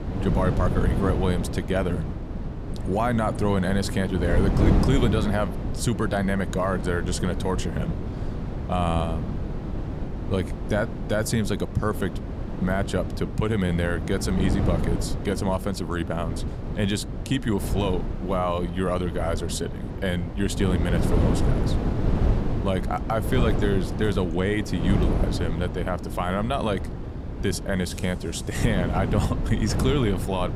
jabari parker and greg williams together why not throw an ennis Cantor there The Cle- cleveland doesn't have super dynamic guards that are just going to torture him Um, like that that seems like a perfect Matchup to put him in there, get some easy buckets, get some offensive rebounds, and just keep you afloat while your other guys are sitting, and you're stealing minutes for those guys. Like I feel like there's there's a way to utilize him that they have to find. I'm not like this Ennis Canter Stan. I don't. He's clearly a flawed